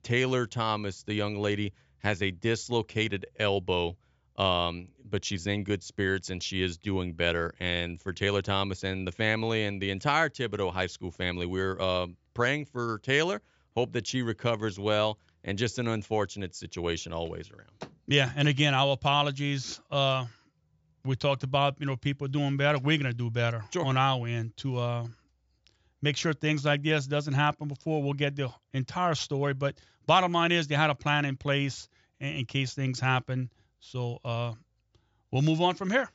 taylor thomas, the young lady, has a dislocated elbow. Um, but she's in good spirits and she is doing better. And for Taylor Thomas and the family and the entire Thibodeau High School family, we're uh, praying for Taylor. Hope that she recovers well. And just an unfortunate situation always around. Yeah. And again, our apologies. Uh, we talked about you know people doing better. We're gonna do better sure. on our end to uh, make sure things like this doesn't happen. Before we'll get the entire story. But bottom line is they had a plan in place in, in case things happen so uh, we'll move on from here